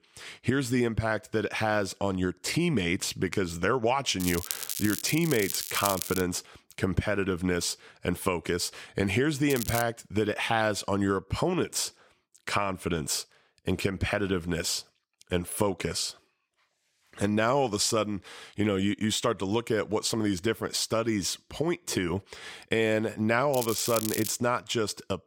Here's the impact that it has on your teammates because they're watching you, your teammates' confidence, competitiveness and focus, and here's the impact that it has on your opponents' confidence and competitiveness and focus. And now all of a sudden, you know, you, you start to look at what some of these different studies point to. And now all of a sudden, it's not just